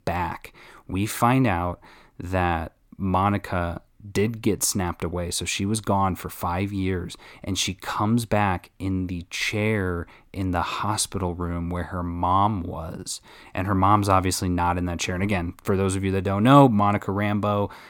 back we find out that monica did get snapped away so she was gone for five years and she comes back in the chair in the hospital room where her mom was and her mom's obviously not in that chair and again for those of you that don't know monica rambo